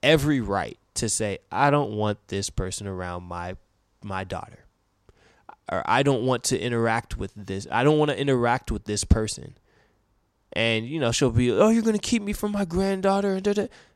every right to say I don't want this person around my my daughter, or I don't want to interact with this. I don't want to interact with this person, and you know she'll be. Oh, you're gonna keep me from my granddaughter and Yeah,